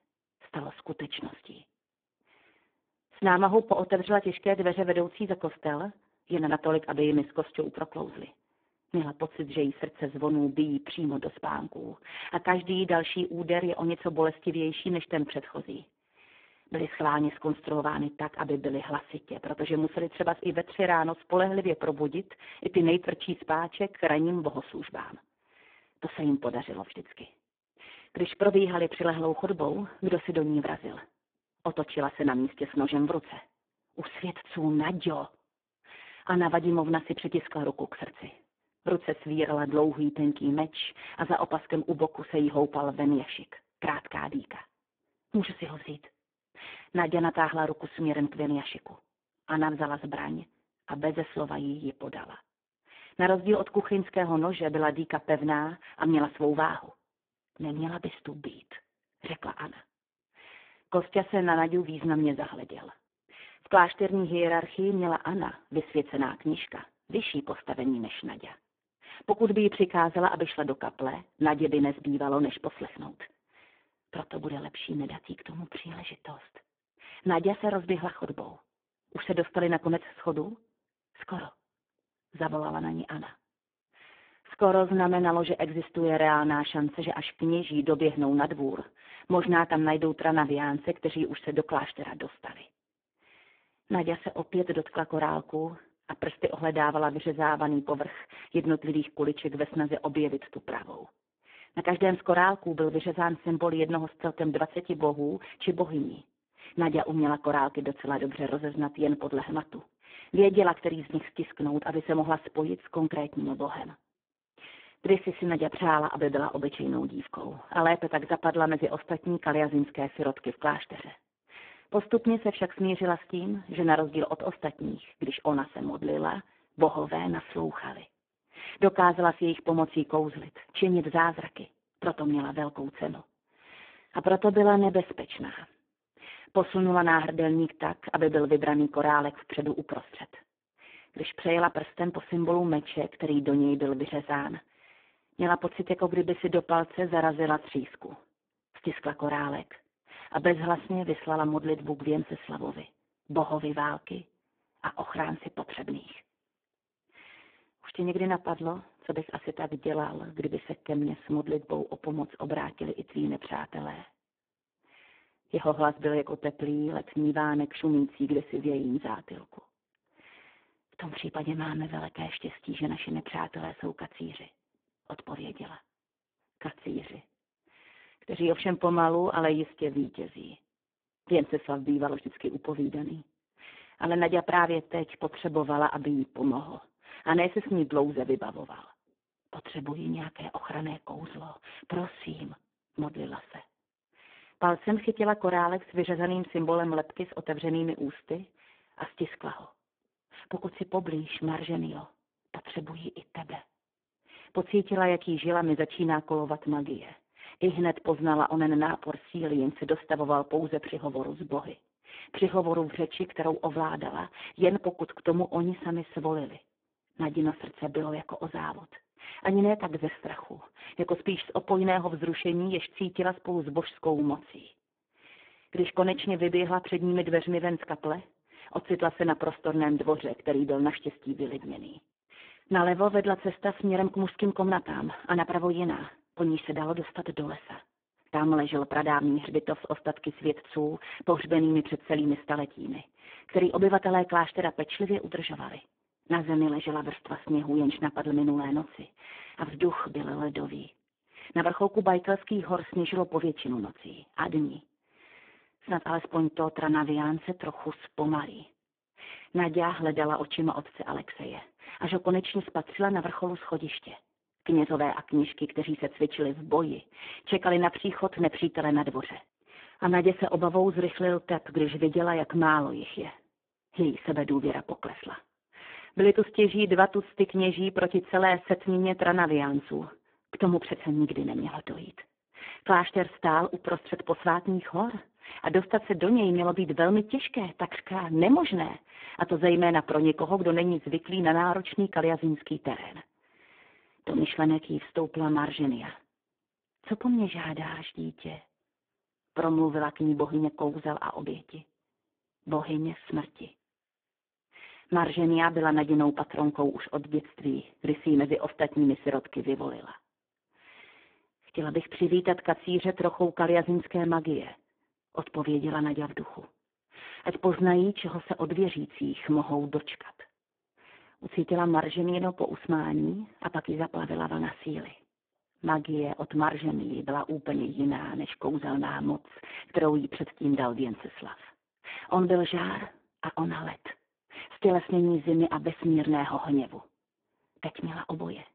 stalo skutečností. S námahou pootevřela těžké dveře vedoucí za kostel, jen natolik, aby jimi s kosťou proklouzly. Měla pocit, že jí srdce zvonů bíjí přímo do spánků a každý další úder je o něco bolestivější než ten předchozí. Byly schválně skonstruovány tak, aby byly hlasitě, protože museli třeba i ve tři ráno spolehlivě probudit i ty nejtvrdší spáče k raním bohoslužbám. To se jim podařilo vždycky. Když probíhali přilehlou chodbou, kdo si do ní vrazil? otočila se na místě s nožem v ruce. U svědců naďo! Ana Vadimovna si přitiskla ruku k srdci. V ruce svírala dlouhý, tenký meč a za opaskem u boku se jí houpal venjašik, krátká dýka. Můžu si ho vzít? Nadě natáhla ruku směrem k venjašiku. Ana vzala zbraň a beze slova jí ji podala. Na rozdíl od kuchyňského nože byla dýka pevná a měla svou váhu. Neměla bys tu být, řekla Anna. Kostě se na naďu významně zahleděl. V klášterní hierarchii měla Anna, vysvěcená knižka, vyšší postavení než Nadě. Pokud by jí přikázala, aby šla do kaple, Nadě by nezbývalo, než poslechnout. Proto bude lepší nedat jí k tomu příležitost. Nadě se rozběhla chodbou. Už se dostali na konec schodů? Skoro. Zavolala na ní Anna. Skoro znamenalo, že existuje reálná šance, že až kněží doběhnou na dvůr. Možná tam najdou trana kteří už se do kláštera dostali. Nadia se opět dotkla korálku a prsty ohledávala vyřezávaný povrch jednotlivých kuliček ve snaze objevit tu pravou. Na každém z korálků byl vyřezán symbol jednoho z celkem dvaceti bohů či bohyní. Nadia uměla korálky docela dobře rozeznat jen podle hmatu. Věděla, který z nich stisknout, aby se mohla spojit s konkrétním bohem. Když si Nadě přála, aby byla obyčejnou dívkou a lépe tak zapadla mezi ostatní kaliazinské syrotky v klášteře. Postupně se však smířila s tím, že na rozdíl od ostatních, když ona se modlila, bohové naslouchali. Dokázala s jejich pomocí kouzlit, činit zázraky, proto měla velkou cenu. A proto byla nebezpečná. Posunula náhrdelník tak, aby byl vybraný korálek vpředu uprostřed když přejela prstem po symbolu meče, který do něj byl vyřezán. Měla pocit, jako kdyby si do palce zarazila třísku. Stiskla korálek a bezhlasně vyslala modlitbu k věnce Slavovi, bohovi války a ochránci potřebných. Už tě někdy napadlo, co bych asi tak dělal, kdyby se ke mně s modlitbou o pomoc obrátili i tví nepřátelé. Jeho hlas byl jako teplý, letní vánek šumící kde v jejím zátilku. V tom případě máme velké štěstí, že naši nepřátelé jsou kacíři, odpověděla. Kacíři, kteří ovšem pomalu, ale jistě vítězí. Věnceslav býval vždycky upovídaný, ale Nadia právě teď potřebovala, aby jí pomohl a ne se s ní dlouze vybavoval. Potřebuji nějaké ochranné kouzlo, prosím, modlila se. Palcem chytila korálek s vyřezaným symbolem lepky s otevřenými ústy a stiskla ho. Pokud si poblíž, Marženio, potřebují i tebe. Pocítila, jaký žilami začíná kolovat magie. I hned poznala onen nápor síly, jen se dostavoval pouze při hovoru s bohy. Při hovoru v řeči, kterou ovládala, jen pokud k tomu oni sami svolili. Nadino srdce bylo jako o závod. Ani ne tak ze strachu, jako spíš z opojného vzrušení, jež cítila spolu s božskou mocí. Když konečně vyběhla před nimi dveřmi ven z kaple, Ocitla se na prostorném dvoře, který byl naštěstí vylidněný. Nalevo vedla cesta směrem k mužským komnatám a napravo jiná, po níž se dalo dostat do lesa. Tam ležel pradávný hřbitov s ostatky svědců, pohřbenými před celými staletími, který obyvatelé kláštera pečlivě udržovali. Na zemi ležela vrstva sněhu, jenž napadl minulé noci, a vzduch byl ledový. Na vrcholku Bajkelských hor sněžilo po většinu nocí a dní. Snad alespoň to tranaviance trochu zpomalí. Nadia hledala očima otce Alexeje, až ho konečně spatřila na vrcholu schodiště. Knězové a knižky, kteří se cvičili v boji, čekali na příchod nepřítele na dvoře. A Nadě se obavou zrychlil tep, když viděla, jak málo jich je. Její sebe důvěra poklesla. Byli tu stěží dva tucty kněží proti celé setnině tranaviánců. K tomu přece nikdy nemělo dojít. Klášter stál uprostřed posvátných hor, a dostat se do něj mělo být velmi těžké, takřka nemožné, a to zejména pro někoho, kdo není zvyklý na náročný kaliazinský terén. Do myšlenek jí vstoupla Marženia. Co po mně žádáš, dítě? Promluvila k ní bohyně kouzel a oběti. Bohyně smrti. Marženia byla nadinou patronkou už od dětství, kdy si ji mezi ostatními sirotky vyvolila. Chtěla bych přivítat kacíře trochou kaliazinské magie, odpověděla Nadia v duchu. Ať poznají, čeho se odvěřících věřících mohou dočkat. Ucítila Maržen jen po usmání a pak ji zaplavila vlna síly. Magie od Marženy byla úplně jiná než kouzelná moc, kterou jí předtím dal Věnceslav. On byl žár a ona led. Stělesnění zimy a vesmírného hněvu. Teď měla oboje.